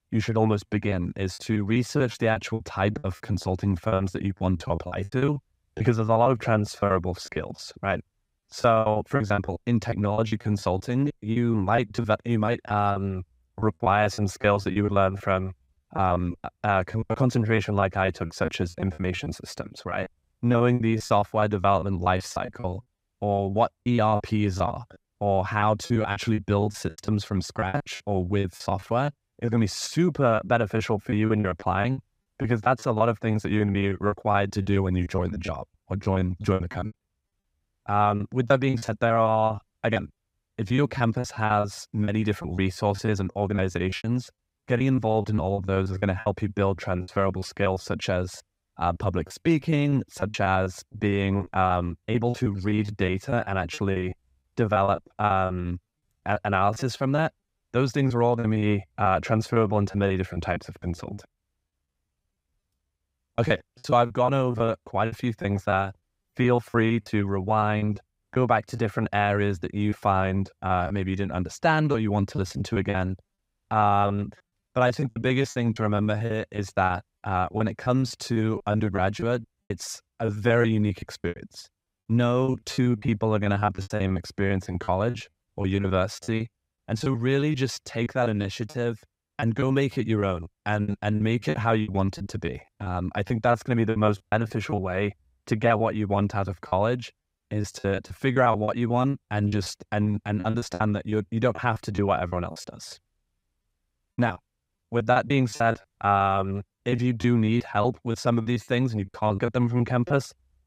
you should almost begin is to research the actual type of consulting firms that you want to apply to because there's a lot of transferable skills right so, for example, in technology consulting, you might develop, you might um, require some skills that you would learn from um, a, con- a concentration like I took, such as information systems. Right, knowing the software development lifecycle, or what ERPs are, or how to actually build systems from scratch or with software is going to be super beneficial for you when you're applying, because that's a lot of things that you're going to be required to do when you join the job or join join the company. Um, with that being said there are again if your campus has many different resources and organizations getting involved in all of those is going to help you build transferable skills such as uh, public speaking such as being um, able to read data and actually develop um, a- analysis from that those things are all going to be uh, transferable into many different types of consult okay so i've gone over quite a few things there Feel free to rewind, go back to different areas that you find uh, maybe you didn't understand or you want to listen to again. Um, but I think the biggest thing to remember here is that uh, when it comes to undergraduate, it's a very unique experience. No two people are going to have the same experience in college or university, and so really just take that initiative and go make it your own and and make it how you want it to be. Um, I think that's going to be the most beneficial way. To get what you want out of college is to, to figure out what you want and just and and understand that you don't have to do what everyone else does. Now, with that being said, um, if you do need help with some of these things and you can't get them from campus,